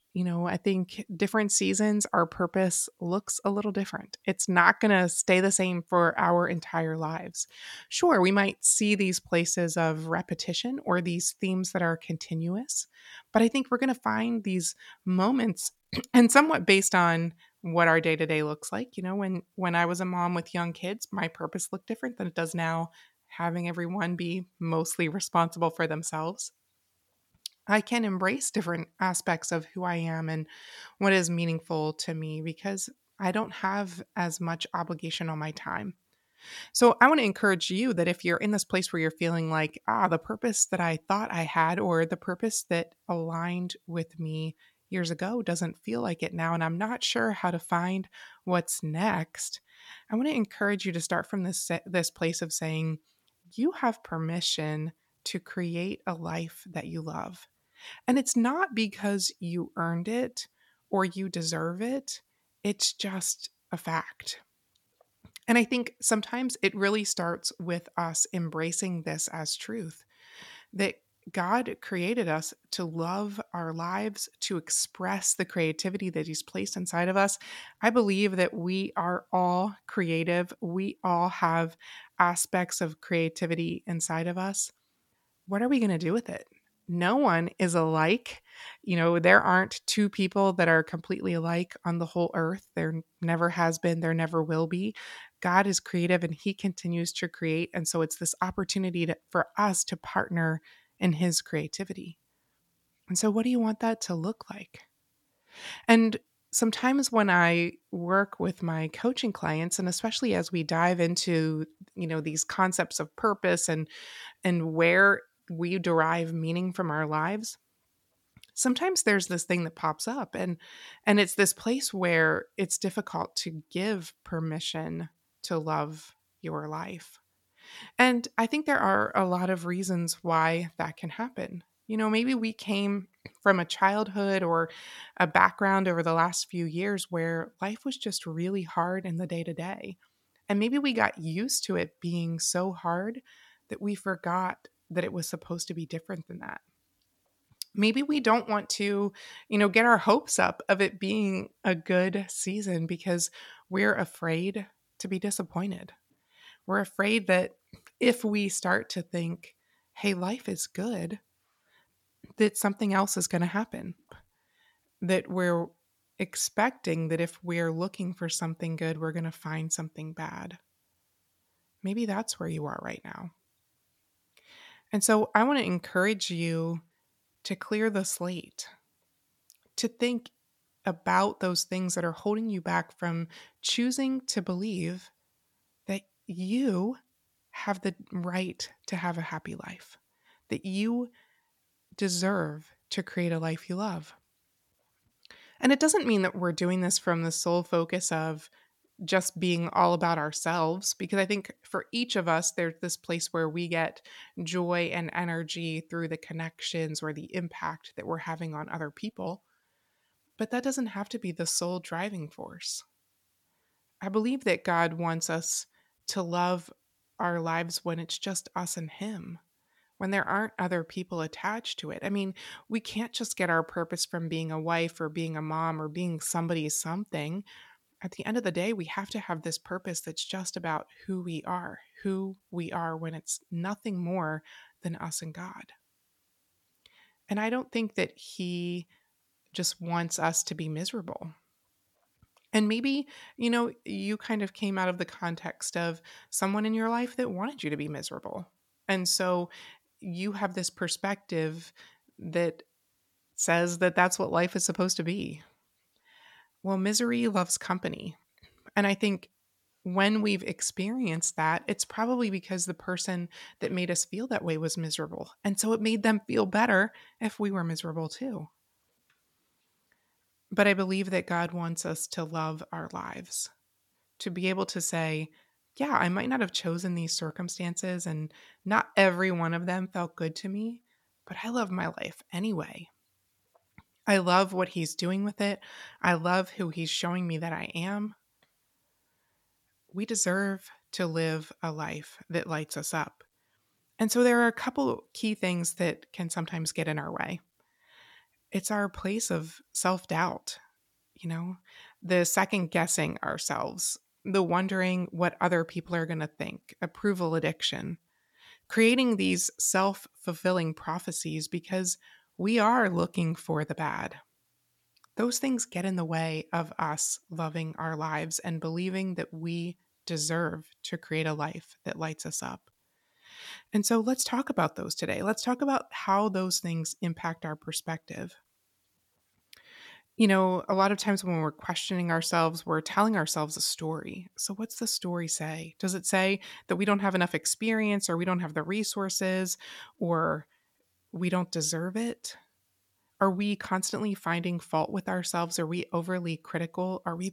you know i think different seasons our purpose looks a little different it's not going to stay the same for our entire lives sure we might see these places of repetition or these themes that are continuous but i think we're going to find these moments and somewhat based on what our day to day looks like you know when when i was a mom with young kids my purpose looked different than it does now having everyone be mostly responsible for themselves I can embrace different aspects of who I am and what is meaningful to me because I don't have as much obligation on my time. So I want to encourage you that if you're in this place where you're feeling like ah the purpose that I thought I had or the purpose that aligned with me years ago doesn't feel like it now and I'm not sure how to find what's next, I want to encourage you to start from this this place of saying you have permission to create a life that you love. And it's not because you earned it or you deserve it, it's just a fact. And I think sometimes it really starts with us embracing this as truth that God created us to love our lives, to express the creativity that He's placed inside of us. I believe that we are all creative, we all have aspects of creativity inside of us. What are we going to do with it? No one is alike. You know, there aren't two people that are completely alike on the whole earth. There never has been, there never will be. God is creative and he continues to create and so it's this opportunity to, for us to partner in his creativity. And so what do you want that to look like? And sometimes when I work with my coaching clients and especially as we dive into, you know, these concepts of purpose and and where we derive meaning from our lives. Sometimes there's this thing that pops up and and it's this place where it's difficult to give permission to love your life. And I think there are a lot of reasons why that can happen. You know, maybe we came from a childhood or a background over the last few years where life was just really hard in the day to day. And maybe we got used to it being so hard that we forgot that it was supposed to be different than that. Maybe we don't want to, you know, get our hopes up of it being a good season because we're afraid to be disappointed. We're afraid that if we start to think, hey, life is good, that something else is gonna happen. That we're expecting that if we're looking for something good, we're gonna find something bad. Maybe that's where you are right now. And so, I want to encourage you to clear the slate, to think about those things that are holding you back from choosing to believe that you have the right to have a happy life, that you deserve to create a life you love. And it doesn't mean that we're doing this from the sole focus of. Just being all about ourselves because I think for each of us, there's this place where we get joy and energy through the connections or the impact that we're having on other people, but that doesn't have to be the sole driving force. I believe that God wants us to love our lives when it's just us and Him, when there aren't other people attached to it. I mean, we can't just get our purpose from being a wife or being a mom or being somebody something. At the end of the day, we have to have this purpose that's just about who we are, who we are when it's nothing more than us and God. And I don't think that He just wants us to be miserable. And maybe, you know, you kind of came out of the context of someone in your life that wanted you to be miserable. And so you have this perspective that says that that's what life is supposed to be. Well, misery loves company. And I think when we've experienced that, it's probably because the person that made us feel that way was miserable. And so it made them feel better if we were miserable too. But I believe that God wants us to love our lives, to be able to say, yeah, I might not have chosen these circumstances and not every one of them felt good to me, but I love my life anyway. I love what he's doing with it. I love who he's showing me that I am. We deserve to live a life that lights us up. And so there are a couple key things that can sometimes get in our way. It's our place of self doubt, you know, the second guessing ourselves, the wondering what other people are going to think, approval addiction, creating these self fulfilling prophecies because. We are looking for the bad. Those things get in the way of us loving our lives and believing that we deserve to create a life that lights us up. And so let's talk about those today. Let's talk about how those things impact our perspective. You know, a lot of times when we're questioning ourselves, we're telling ourselves a story. So, what's the story say? Does it say that we don't have enough experience or we don't have the resources or we don't deserve it? Are we constantly finding fault with ourselves? Are we overly critical? Are we